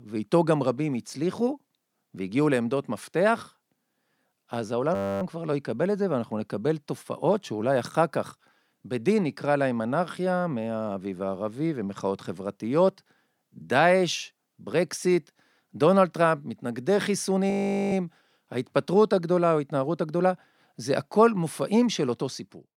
ואיתו גם רבים הצליחו והגיעו לעמדות מפתח, אז העולם כבר לא יקבל את זה ואנחנו נקבל תופעות שאולי אחר כך... בדין נקרא להם אנרכיה מהאביב הערבי ומחאות חברתיות, דאעש, ברקסיט, דונלד טראמפ, מתנגדי חיסונים, ההתפטרות הגדולה או ההתנערות הגדולה, זה הכל מופעים של אותו סיפור.